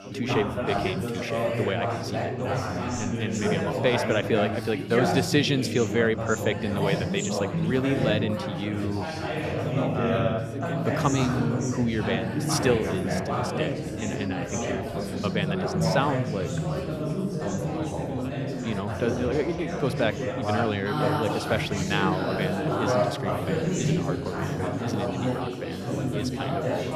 Touche became Touche the way I conceive it now, and and maybe I'm off base, but I feel like I feel like those decisions feel very perfect in the way that they just like really led into you, uh, becoming who your band still is to this day, and and I think you're a band that doesn't sound like, you know, does like it goes back even earlier, but like especially now, a band that isn't a screamo band and isn't a hardcore band and isn't an indie rock band, but like is kind of all